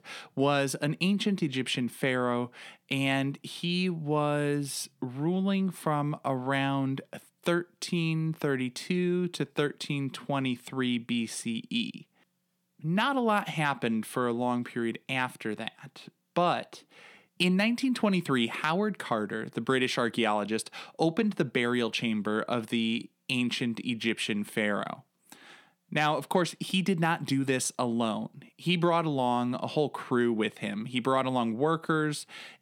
was an ancient Egyptian pharaoh and he was ruling from around 1332 to 1323 BCE. Not a lot happened for a long period after that. But in 1923, Howard Carter, the British archaeologist, opened the burial chamber of the ancient Egyptian pharaoh. Now, of course, he did not do this alone. He brought along a whole crew with him. He brought along workers